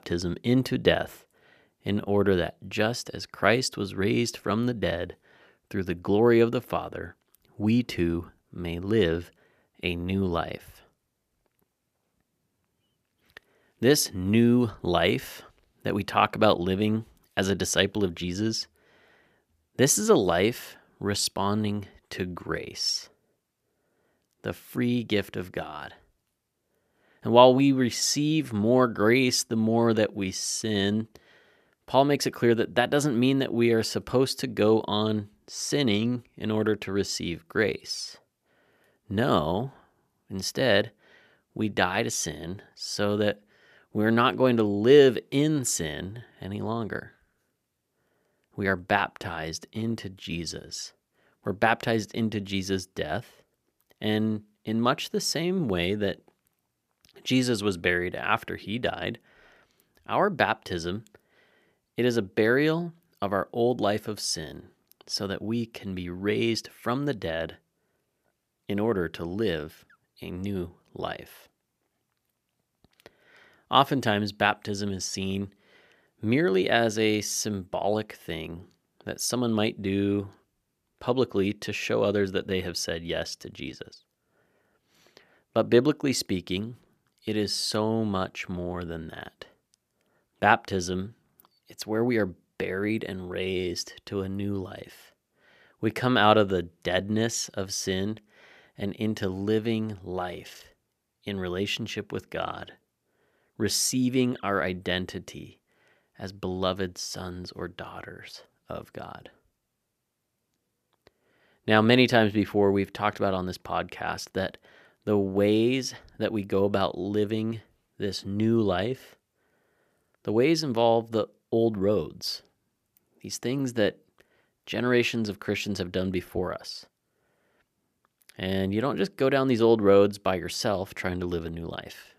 into death, in order that just as Christ was raised from the dead through the glory of the Father, we too may live a new life. This new life that we talk about living as a disciple of Jesus, this is a life responding to grace, the free gift of God. And while we receive more grace the more that we sin, Paul makes it clear that that doesn't mean that we are supposed to go on sinning in order to receive grace. No, instead, we die to sin so that. We are not going to live in sin any longer. We are baptized into Jesus. We're baptized into Jesus' death, and in much the same way that Jesus was buried after he died, our baptism, it is a burial of our old life of sin, so that we can be raised from the dead in order to live a new life. Oftentimes, baptism is seen merely as a symbolic thing that someone might do publicly to show others that they have said yes to Jesus. But biblically speaking, it is so much more than that. Baptism, it's where we are buried and raised to a new life. We come out of the deadness of sin and into living life in relationship with God receiving our identity as beloved sons or daughters of God. Now many times before we've talked about on this podcast that the ways that we go about living this new life the ways involve the old roads. These things that generations of Christians have done before us. And you don't just go down these old roads by yourself trying to live a new life,